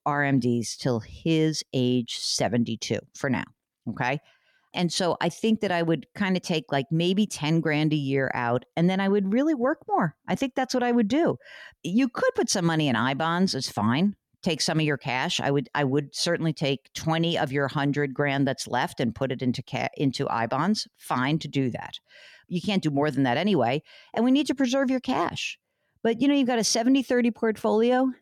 rmds till his age 72 for now okay and so i think that i would kind of take like maybe 10 grand a year out and then i would really work more i think that's what i would do you could put some money in i bonds it's fine take some of your cash i would i would certainly take 20 of your 100 grand that's left and put it into ca- into i bonds fine to do that you can't do more than that anyway and we need to preserve your cash but you know you've got a 70 30 portfolio